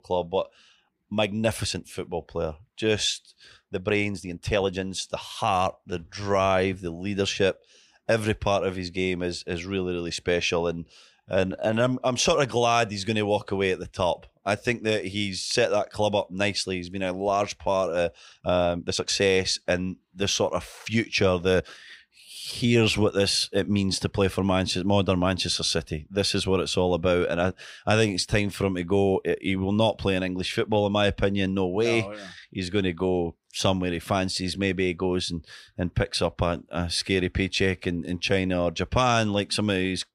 club. But magnificent football player. Just the brains, the intelligence, the heart, the drive, the leadership. Every part of his game is is really, really special and and and i'm i'm sort of glad he's going to walk away at the top i think that he's set that club up nicely he's been a large part of um, the success and the sort of future the here's what this it means to play for manchester, modern manchester city this is what it's all about and I, I think it's time for him to go he will not play in english football in my opinion no way oh, yeah. he's going to go somewhere he fancies maybe he goes and and picks up a, a scary paycheck in, in china or japan like some of his,